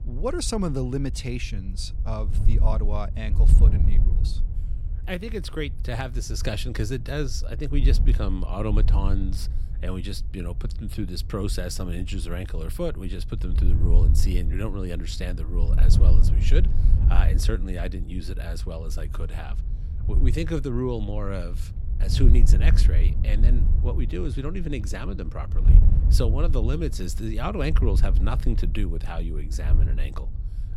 What are some of the limitations of the Ottawa ankle, foot, and knee rules? I think it's great to have this discussion because it does. I think we just become automatons and we just, you know, put them through this process. Someone injures their ankle or foot. We just put them through the rule and see, and you don't really understand the rule as well as we should. Uh, and certainly I didn't use it as well as I could have. We think of the rule more of as who needs an x ray. And then what we do is we don't even examine them properly. So one of the limits is the auto ankle rules have nothing to do with how you examine an ankle.